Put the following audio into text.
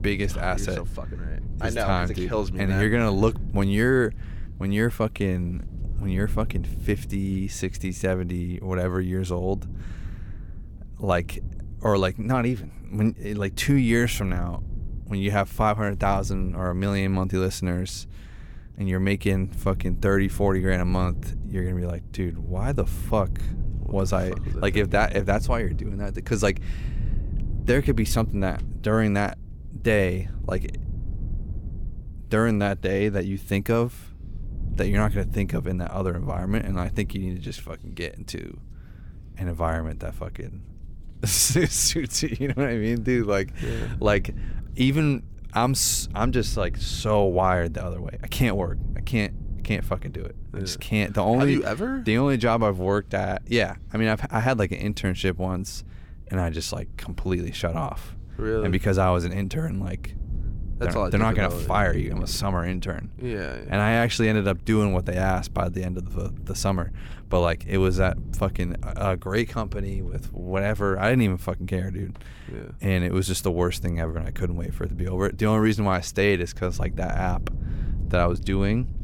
biggest oh, you're asset. You're so fucking right. I know. Time, cause it dude. kills me. And man. you're gonna look when you're when you're fucking when you're fucking 50, 60, 70 whatever years old, like or like not even when like 2 years from now when you have 500,000 or a million monthly listeners and you're making fucking 30, 40 grand a month you're going to be like dude why the fuck, was, the I, fuck was i, I like thinking? if that if that's why you're doing that cuz like there could be something that during that day like during that day that you think of that you're not going to think of in that other environment and i think you need to just fucking get into an environment that fucking you know what I mean, dude? Like, yeah. like, even I'm, I'm just like so wired the other way. I can't work. I can't, I can't fucking do it. Yeah. I just can't. The only Have you ever the only job I've worked at. Yeah, I mean, I've I had like an internship once, and I just like completely shut off. Really? And because I was an intern, like. That's they're all they're not gonna is. fire you. I'm a summer intern. Yeah, yeah, and I actually ended up doing what they asked by the end of the, the summer. But like, it was that fucking a great company with whatever. I didn't even fucking care, dude. Yeah, and it was just the worst thing ever, and I couldn't wait for it to be over. The only reason why I stayed is because like that app that I was doing.